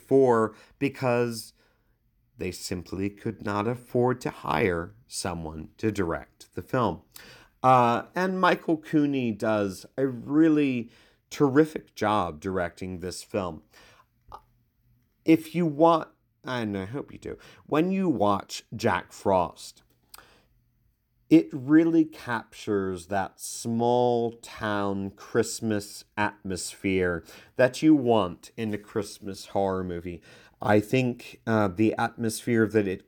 because they simply could not afford to hire someone to direct the film. Uh, and Michael Cooney does a really terrific job directing this film. If you want, and I hope you do, when you watch Jack Frost, it really captures that small town Christmas atmosphere that you want in a Christmas horror movie. I think uh, the atmosphere that it